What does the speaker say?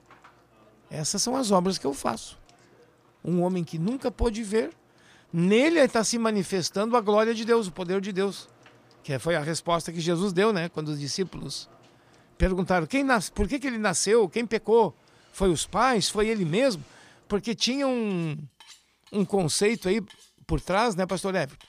Essas são as obras que eu faço. Um homem que nunca pode ver, nele está se manifestando a glória de Deus, o poder de Deus. Que foi a resposta que Jesus deu, né? Quando os discípulos perguntaram, quem nas... por que, que ele nasceu? Quem pecou foi os pais? Foi ele mesmo, porque tinha um, um conceito aí por trás, né, pastor